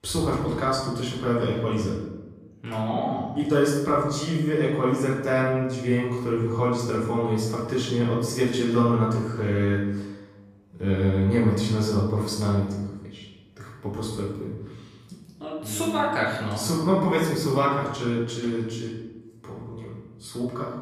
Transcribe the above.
słuchasz podcastu, to się pojawia equalizer. No. I to jest prawdziwy equalizer, ten dźwięk, który wychodzi z telefonu, jest faktycznie odzwierciedlony na tych, yy, yy, nie wiem, jak to się nazywa profesjonalnie, tych, wiesz, tych po prostu jakby... No, suwakach, no. Su- no, powiedzmy suwakach, czy czy, czy, czy po, nie wiem, słupkach